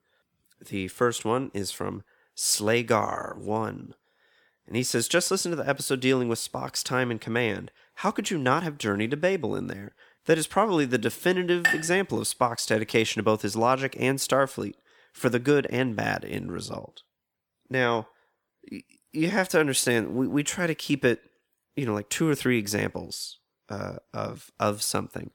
The first one is from Slaygar1. And he says, Just listen to the episode dealing with Spock's time and command. How could you not have journeyed to Babel in there? that is probably the definitive example of spock's dedication to both his logic and starfleet for the good and bad end result. now y- you have to understand we-, we try to keep it you know like two or three examples uh, of of something